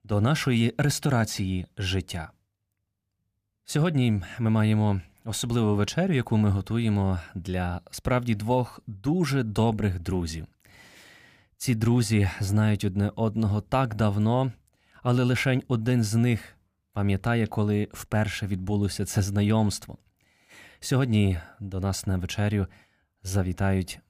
до нашої ресторації життя. Сьогодні ми маємо особливу вечерю, яку ми готуємо для справді двох дуже добрих друзів. Ці друзі знають одне одного так давно, але лишень один з них пам'ятає, коли вперше відбулося це знайомство. Сьогодні до нас на вечерю